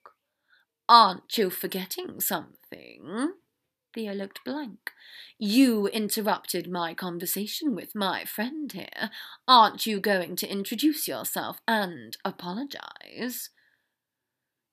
Aren't you forgetting something? Theo looked blank. You interrupted my conversation with my friend here. Aren't you going to introduce yourself and apologize?